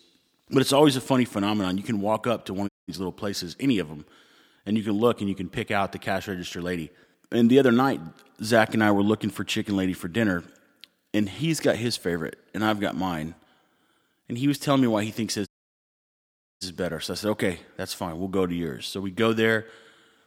but it's always a funny phenomenon you can walk up to one of these little places any of them and you can look and you can pick out the cash register lady and the other night zach and i were looking for chicken lady for dinner and he's got his favorite and i've got mine and he was telling me why he thinks his is better so i said okay that's fine we'll go to yours so we go there